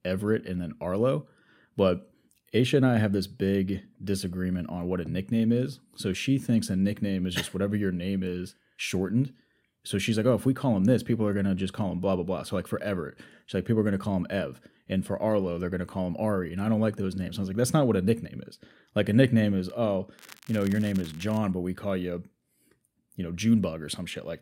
Everett, and then Arlo. But, Aisha and I have this big disagreement on what a nickname is. So she thinks a nickname is just whatever your name is shortened. So she's like, oh, if we call him this, people are going to just call him blah, blah, blah. So like forever. She's like, people are going to call him Ev. And for Arlo, they're going to call him Ari. And I don't like those names. So I was like, that's not what a nickname is. Like a nickname is, oh, you know, your name is John, but we call you, a, you know, Junebug or some shit